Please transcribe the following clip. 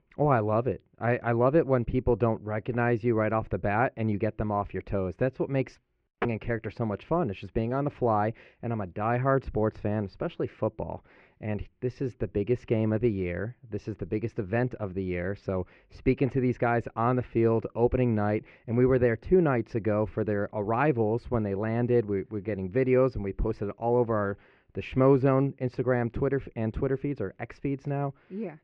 Oh, I love it. I, I love it when people don't recognize you right off the bat and you get them off your toes. That's what makes. And character, so much fun. It's just being on the fly, and I'm a diehard sports fan, especially football. And this is the biggest game of the year, this is the biggest event of the year. So, speaking to these guys on the field, opening night, and we were there two nights ago for their arrivals when they landed. We were getting videos and we posted all over our the Schmo Zone Instagram, Twitter, and Twitter feeds or X feeds now. Yeah,